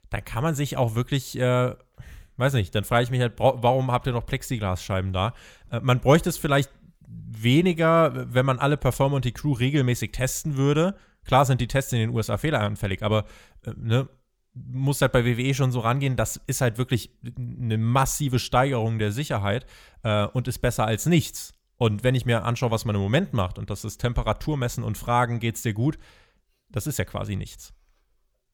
dann kann man sich auch wirklich, äh, weiß nicht, dann frage ich mich halt, ba- warum habt ihr noch Plexiglasscheiben da? Äh, man bräuchte es vielleicht weniger, wenn man alle Performer und die Crew regelmäßig testen würde. Klar sind die Tests in den USA fehleranfällig, aber äh, ne muss halt bei WWE schon so rangehen, das ist halt wirklich eine massive Steigerung der Sicherheit äh, und ist besser als nichts. Und wenn ich mir anschaue, was man im Moment macht und das ist Temperaturmessen und Fragen, geht's dir gut, das ist ja quasi nichts.